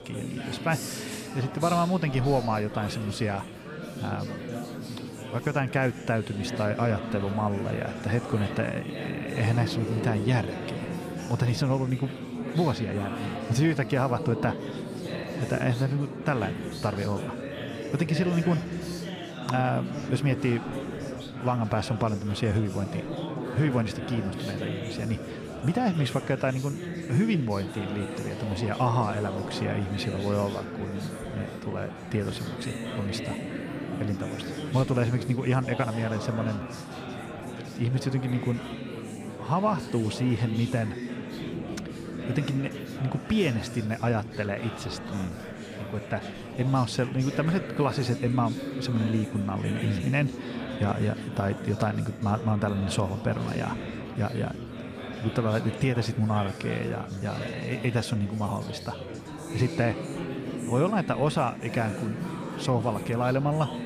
ja niin edespäin. Ja sitten varmaan muutenkin huomaa jotain semmoisia... Vaikka jotain käyttäytymistä tai ajattelumalleja, että hetkinen, että eihän näissä ole mitään järkeä. Mutta niissä on ollut vuosia järkeä. Mm. Mutta sitten siis yhtäkkiä havaittu, että, että eihän tällainen tarvitse olla. Jotenkin silloin, jos miettii, langan päässä on paljon tämmöisiä hyvinvointi, hyvinvoinnista kiinnostuneita ihmisiä. Niin mitä esimerkiksi vaikka jotain hyvinvointiin liittyviä tämmöisiä aha-elämyksiä ihmisillä voi olla, kun ne tulee tietoisemmaksi omista elintavoista. Mulla tulee esimerkiksi niin ihan ekana mieleen semmoinen, että ihmiset jotenkin niin havahtuu siihen, miten jotenkin ne, niin pienesti ne ajattelee itsestään. Mm. niinku että en mä ole sell- niin kuin tämmöiset klassiset, että en mä ole semmoinen liikunnallinen mm. ihminen ja, ja, tai jotain, niin kuin, että mä, mä oon tällainen sohvaperuna ja, ja, ja niin tavallaan, että tietäisit mun arkea ja, mm. ja, ja ei, ei, tässä ole niin mahdollista. Ja sitten voi olla, että osa ikään kuin sohvalla kelailemalla